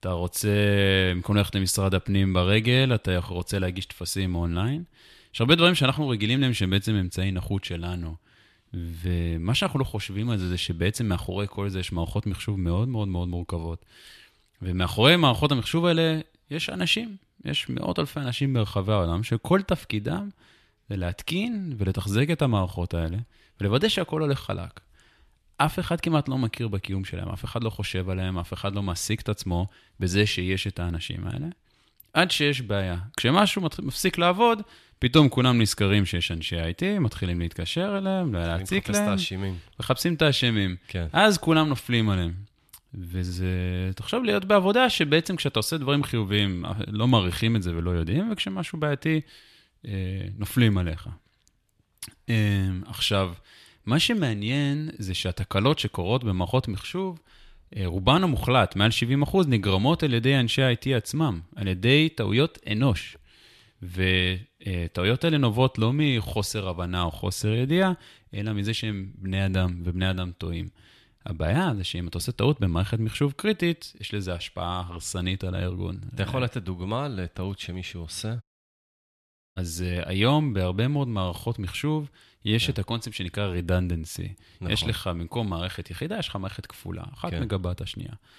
רוצה, מקונך למשרד הפנים ברגל, אתה רוצה להגיש טפסים אונליין. יש הרבה דברים שאנחנו רגילים להם שהם בעצם אמצעי נחות שלנו. ומה שאנחנו לא חושבים על זה, זה שבעצם מאחורי כל זה יש מערכות מחשוב מאוד מאוד מאוד מורכבות. ומאחורי מערכות המחשוב האלה יש אנשים, יש מאות אלפי אנשים ברחבי העולם שכל תפקידם... זה להתקין ולתחזק את המערכות האלה, ולוודא שהכל הולך חלק. אף אחד כמעט לא מכיר בקיום שלהם, אף אחד לא חושב עליהם, אף אחד לא מעסיק את עצמו בזה שיש את האנשים האלה, עד שיש בעיה. כשמשהו מפסיק לעבוד, פתאום כולם נזכרים שיש אנשי IT, מתחילים להתקשר אליהם, להציק <מחפש להם. מחפשים את האשמים. כן. אז כולם נופלים עליהם. וזה, תחשוב להיות בעבודה שבעצם כשאתה עושה דברים חיוביים, לא מעריכים את זה ולא יודעים, וכשמשהו בעייתי... נופלים עליך. עכשיו, מה שמעניין זה שהתקלות שקורות במערכות מחשוב, רובן המוחלט, מעל 70 אחוז, נגרמות על ידי אנשי ה-IT עצמם, על ידי טעויות אנוש. וטעויות האלה נובעות לא מחוסר הבנה או חוסר ידיעה, אלא מזה שהם בני אדם, ובני אדם טועים. הבעיה זה שאם אתה עושה טעות במערכת מחשוב קריטית, יש לזה השפעה הרסנית על הארגון. אתה יכול yeah. לתת דוגמה לטעות שמישהו עושה? אז uh, היום בהרבה מאוד מערכות מחשוב יש yeah. את הקונספט שנקרא Redundancy. נכון. יש לך, במקום מערכת יחידה, יש לך מערכת כפולה. אחת okay. מגבה את השנייה.